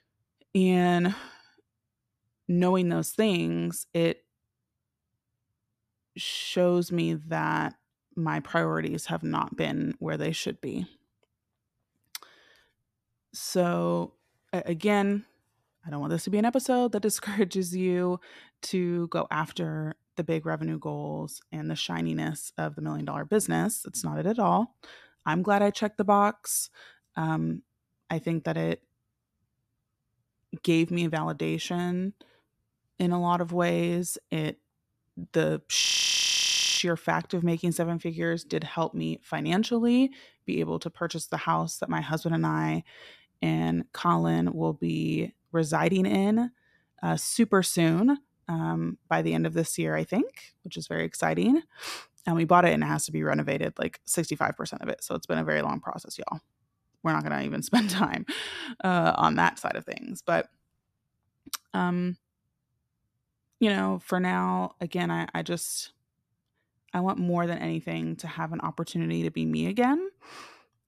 And. Knowing those things, it shows me that my priorities have not been where they should be. So, again, I don't want this to be an episode that discourages you to go after the big revenue goals and the shininess of the million dollar business. It's not it at all. I'm glad I checked the box. Um, I think that it gave me validation. In a lot of ways, it the sheer fact of making seven figures did help me financially, be able to purchase the house that my husband and I and Colin will be residing in uh, super soon um, by the end of this year, I think, which is very exciting. And we bought it, and it has to be renovated like sixty five percent of it. So it's been a very long process, y'all. We're not going to even spend time uh, on that side of things, but um. You know, for now, again, I, I just I want more than anything to have an opportunity to be me again.